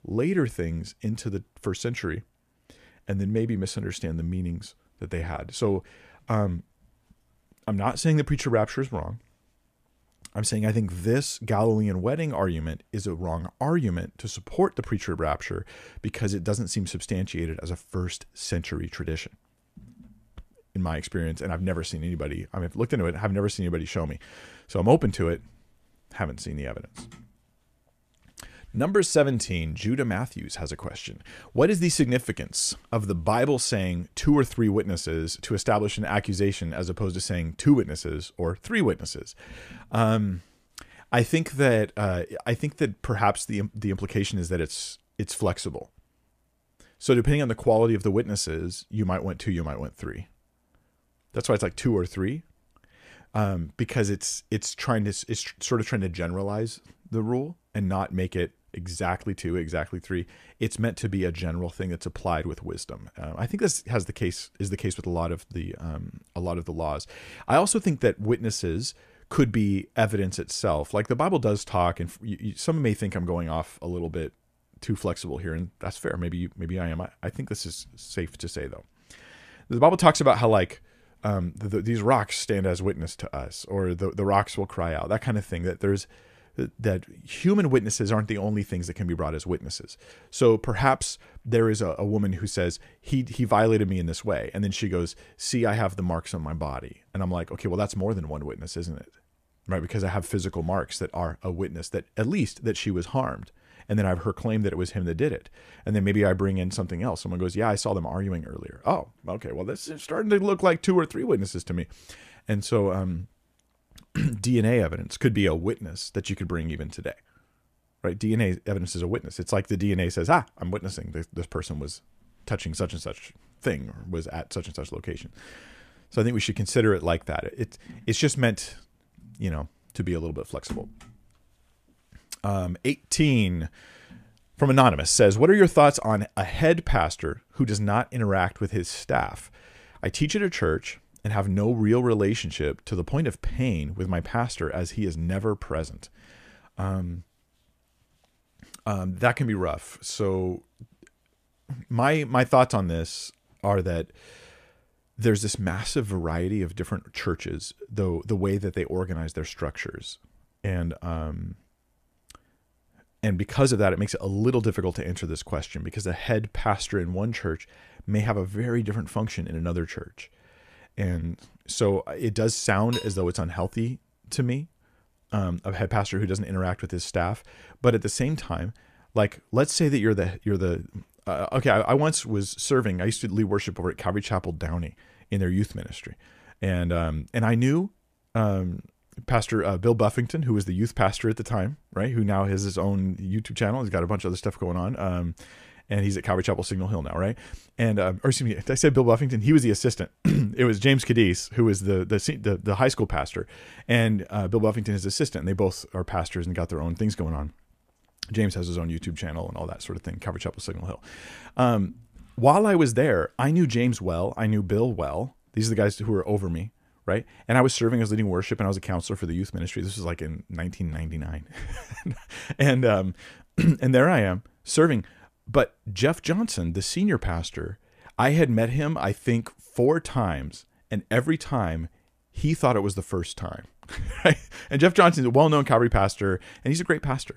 later things into the first century and then maybe misunderstand the meanings that they had. So um, I'm not saying the Preacher Rapture is wrong. I'm saying I think this Galilean wedding argument is a wrong argument to support the Preacher Rapture because it doesn't seem substantiated as a first century tradition in my experience. And I've never seen anybody, I mean, I've looked into it, I've never seen anybody show me. So I'm open to it haven't seen the evidence number 17 judah matthews has a question what is the significance of the bible saying two or three witnesses to establish an accusation as opposed to saying two witnesses or three witnesses um, i think that uh, i think that perhaps the, the implication is that it's it's flexible so depending on the quality of the witnesses you might want two you might want three that's why it's like two or three um, because it's it's trying to it's sort of trying to generalize the rule and not make it exactly two exactly three it's meant to be a general thing that's applied with wisdom uh, i think this has the case is the case with a lot of the um, a lot of the laws i also think that witnesses could be evidence itself like the bible does talk and you, you, some may think i'm going off a little bit too flexible here and that's fair maybe you, maybe i am I, I think this is safe to say though the bible talks about how like um, the, the, these rocks stand as witness to us or the, the rocks will cry out that kind of thing that there's that human witnesses aren't the only things that can be brought as witnesses so perhaps there is a, a woman who says he he violated me in this way and then she goes see i have the marks on my body and i'm like okay well that's more than one witness isn't it right because i have physical marks that are a witness that at least that she was harmed and then i've her claim that it was him that did it and then maybe i bring in something else someone goes yeah i saw them arguing earlier oh okay well this is starting to look like two or three witnesses to me and so um, dna evidence could be a witness that you could bring even today right dna evidence is a witness it's like the dna says ah i'm witnessing this, this person was touching such and such thing or was at such and such location so i think we should consider it like that it, it, it's just meant you know to be a little bit flexible um, 18 from anonymous says, "What are your thoughts on a head pastor who does not interact with his staff? I teach at a church and have no real relationship to the point of pain with my pastor as he is never present." Um, um, that can be rough. So, my my thoughts on this are that there's this massive variety of different churches, though the way that they organize their structures and um, and because of that it makes it a little difficult to answer this question because the head pastor in one church may have a very different function in another church and so it does sound as though it's unhealthy to me um, a head pastor who doesn't interact with his staff but at the same time like let's say that you're the you're the uh, okay I, I once was serving i used to lead worship over at calvary chapel downey in their youth ministry and um and i knew um Pastor uh, Bill Buffington, who was the youth pastor at the time, right? Who now has his own YouTube channel. He's got a bunch of other stuff going on. Um, and he's at Calvary Chapel Signal Hill now, right? And uh, or excuse me, I said Bill Buffington. He was the assistant. it was James Cadiz, who was the the the, the high school pastor, and uh, Bill Buffington is the assistant. And They both are pastors and got their own things going on. James has his own YouTube channel and all that sort of thing. Calvary Chapel Signal Hill. Um, while I was there, I knew James well. I knew Bill well. These are the guys who were over me right? And I was serving as leading worship and I was a counselor for the youth ministry. This was like in 1999. and, um, and there I am serving, but Jeff Johnson, the senior pastor, I had met him, I think four times. And every time he thought it was the first time. right? And Jeff Johnson is a well-known Calvary pastor and he's a great